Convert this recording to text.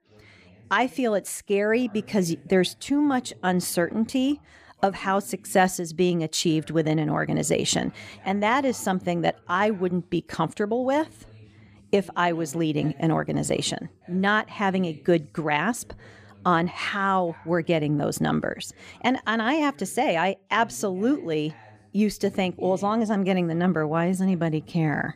I feel it's scary because there's too much uncertainty of how success is being achieved within an organization and that is something that I wouldn't be comfortable with. If I was leading an organization, not having a good grasp on how we're getting those numbers, and and I have to say, I absolutely used to think, well, as long as I'm getting the number, why does anybody care?